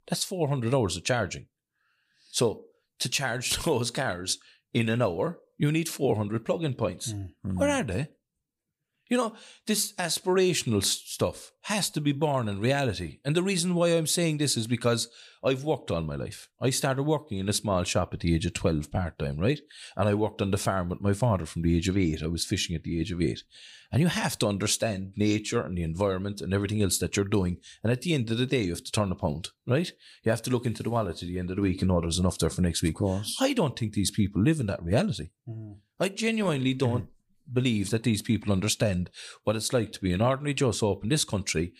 That's four hundred hours of charging. So to charge those cars in an hour, you need four hundred plug-in points. Mm-hmm. Where are they? You know, this aspirational st- stuff has to be born in reality. And the reason why I'm saying this is because I've worked all my life. I started working in a small shop at the age of twelve, part time, right? And I worked on the farm with my father from the age of eight. I was fishing at the age of eight. And you have to understand nature and the environment and everything else that you're doing. And at the end of the day, you have to turn a pound, right? You have to look into the wallet at the end of the week and know oh, there's enough there for next week. I don't think these people live in that reality. Mm. I genuinely don't. Mm. Believe that these people understand what it's like to be an ordinary Joe soap in this country